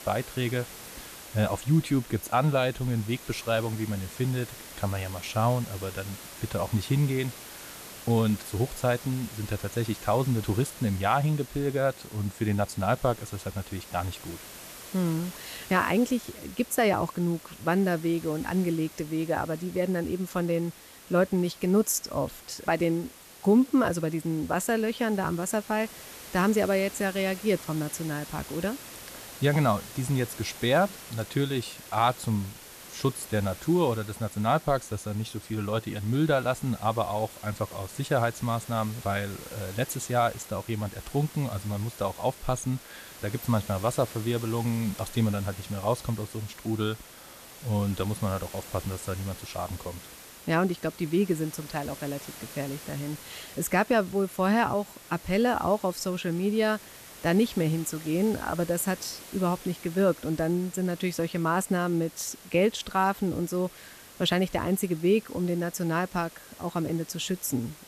Beiträge. Äh, auf YouTube gibt es Anleitungen, Wegbeschreibungen, wie man den findet, kann man ja mal schauen, aber dann bitte auch nicht hingehen. Und zu Hochzeiten sind da tatsächlich tausende Touristen im Jahr hingepilgert und für den Nationalpark ist das halt natürlich gar nicht gut. Hm. Ja, eigentlich gibt es da ja auch genug Wanderwege und angelegte Wege, aber die werden dann eben von den Leuten nicht genutzt oft. Bei den Gumpen, also bei diesen Wasserlöchern da am Wasserfall, da haben sie aber jetzt ja reagiert vom Nationalpark, oder? Ja, genau. Die sind jetzt gesperrt. Natürlich A zum Schutz der Natur oder des Nationalparks, dass da nicht so viele Leute ihren Müll da lassen, aber auch einfach aus Sicherheitsmaßnahmen, weil äh, letztes Jahr ist da auch jemand ertrunken, also man muss da auch aufpassen. Da gibt es manchmal Wasserverwirbelungen, aus denen man dann halt nicht mehr rauskommt aus so einem Strudel. Und da muss man halt auch aufpassen, dass da niemand zu Schaden kommt. Ja, und ich glaube, die Wege sind zum Teil auch relativ gefährlich dahin. Es gab ja wohl vorher auch Appelle, auch auf Social Media da nicht mehr hinzugehen, aber das hat überhaupt nicht gewirkt. Und dann sind natürlich solche Maßnahmen mit Geldstrafen und so wahrscheinlich der einzige Weg, um den Nationalpark auch am Ende zu schützen.